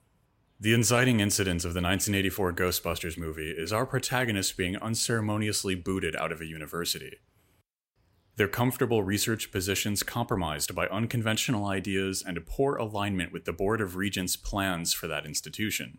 The inciting incident of the 1984 Ghostbusters movie is our protagonist being unceremoniously booted out of a university. Their comfortable research positions compromised by unconventional ideas and a poor alignment with the Board of Regents' plans for that institution.